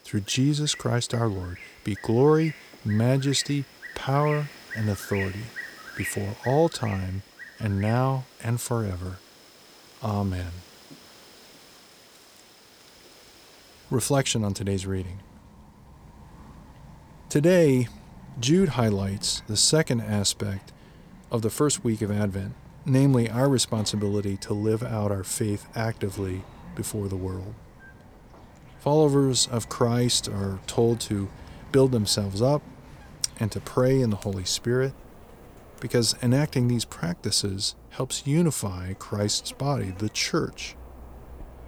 through Jesus Christ our Lord, be glory, majesty, power, and authority, before all time, and now and forever. Amen. Reflection on today's reading. Today, Jude highlights the second aspect of the first week of Advent, namely our responsibility to live out our faith actively before the world. Followers of Christ are told to build themselves up and to pray in the Holy Spirit. Because enacting these practices helps unify Christ's body, the Church.